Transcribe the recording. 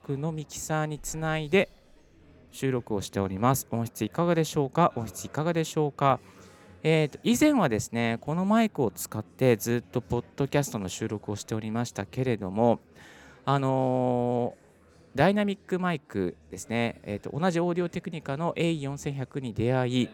のミキサーにつないで収録をしております音質いかがでしょうか音質いかがでしょうかえー、以前はですね、このマイクを使ってずっとポッドキャストの収録をしておりましたけれども、あの、ダイナミックマイクですね、同じオーディオテクニカの A4100 に出会い